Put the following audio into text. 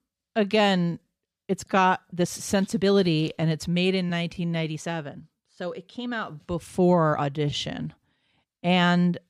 again it's got this sensibility and it's made in 1997. So it came out before audition. And